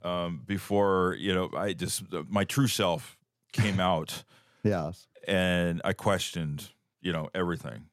before you know I just my true self came out. yes, and I questioned you know everything.